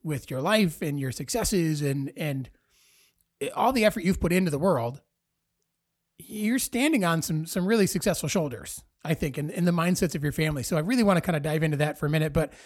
with your life and your successes and, and all the effort you've put into the world, you're standing on some, some really successful shoulders, I think, in, in the mindsets of your family. So I really want to kind of dive into that for a minute, but